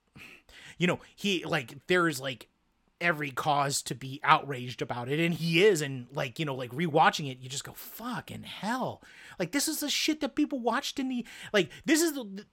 you know he like there is like. Every cause to be outraged about it, and he is, and like you know, like rewatching it, you just go fucking hell. Like this is the shit that people watched in the like this is